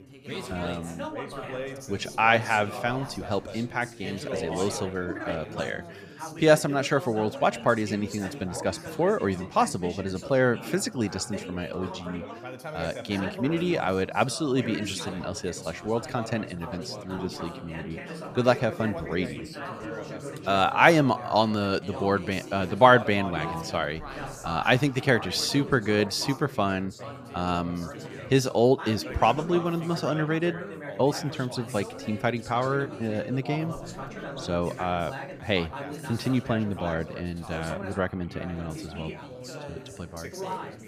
um, which i have found to help impact games as a low silver uh, player PS, I'm not sure if a world's watch party is anything that's been discussed before or even possible, but as a player physically distanced from my OG uh, gaming community, I would absolutely be interested in LCS slash world's content and events through this league community. Good luck, have fun, Brady. Uh, I am on the the board ban- uh, the bard bandwagon. Sorry, uh, I think the character is super good, super fun. Um, his ult is probably one of the most underrated ults in terms of like team fighting power uh, in the game. So, uh, hey. Continue playing the bard, and uh, would recommend to anyone else as well to, to play bard.